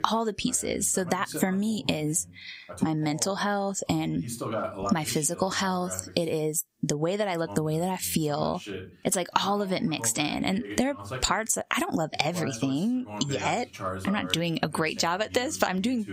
all the pieces so that for me is my mental health and my physical health it is the way that i look the way that i feel it's like all of it mixed in. And there are parts that I don't love everything yet. I'm not doing a great job at this, but I'm doing